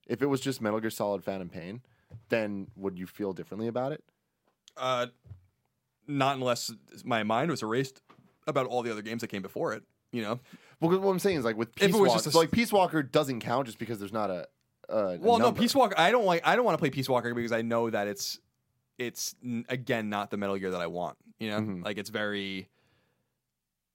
If it was just Metal Gear Solid, Phantom Pain, then would you feel differently about it? Uh, Not unless my mind was erased about all the other games that came before it, you know? Well, what I'm saying is, like, with Peace Walker, st- like, Peace Walker doesn't count just because there's not a uh Well, a no, Peace Walker, I don't, like, don't want to play Peace Walker because I know that it's it's again not the metal gear that i want you know mm-hmm. like it's very